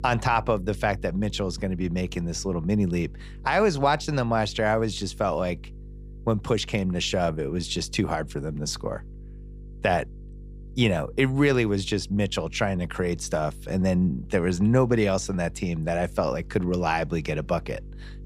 On top of the fact that Mitchell is going to be making this little mini leap, I was watching them last year. I always just felt like when push came to shove, it was just too hard for them to score. That you know, it really was just Mitchell trying to create stuff and then there was nobody else on that team that I felt like could reliably get a bucket.